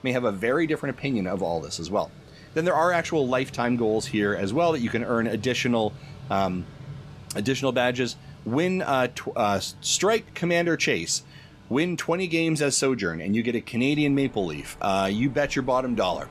may have a very different opinion of all this as well then there are actual lifetime goals here as well that you can earn additional um, additional badges win uh, tw- uh strike commander chase win 20 games as sojourn and you get a canadian maple leaf uh you bet your bottom dollar